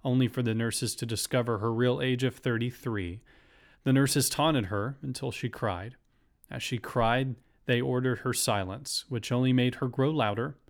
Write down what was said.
Only for the nurses to discover her real age of 33. The nurses taunted her until she cried. As she cried, they ordered her silence, which only made her grow louder.